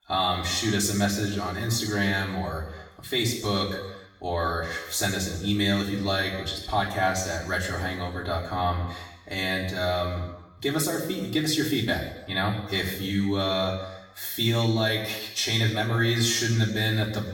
Um, shoot us a message on Instagram or on Facebook or send us an email if you'd like, which is podcast at retrohangover.com. And um Give us our feet, give us your feedback. You know, if you uh, feel like chain of memories shouldn't have been at the